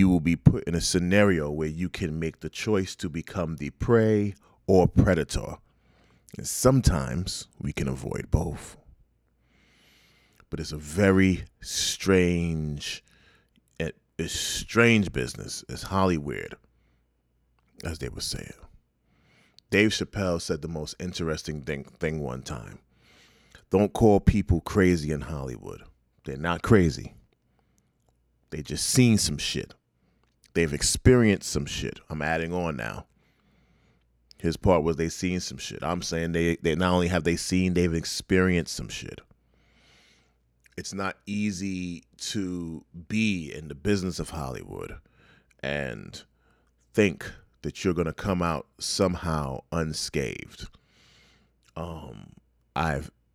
will be put in a scenario where you can make the choice to become the prey or predator and sometimes we can avoid both but it's a very strange it's strange business it's hollywood as they were saying dave chappelle said the most interesting thing, thing one time don't call people crazy in hollywood they're not crazy they just seen some shit they've experienced some shit i'm adding on now his part was they seen some shit i'm saying they, they not only have they seen they've experienced some shit it's not easy to be in the business of Hollywood and think that you're going to come out somehow unscathed. Um, I've